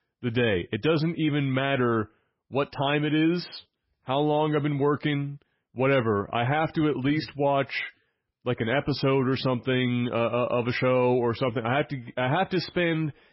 the day. It doesn't even matter what time it is, how long I've been working, whatever. I have to at least watch like an episode or something uh, of a show or something. I have to I have to spend